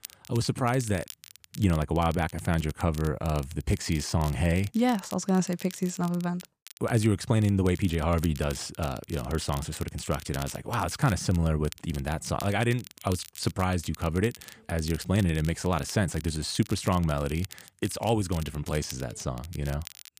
I was surprised that, you know, like a while back I found your cover of the Pixies song Hey. Yes, I was going to say Pixies is another band as you were explaining the way PJ Harvey does, uh, you know, her songs are sort of constructed. And I was like, wow, it's kind of similar with even that song. Like I didn't, I was surprised you covered it as you're explaining it. It makes a lot of sense. Like there's a super strong melody. It's always going different places. That song, you know,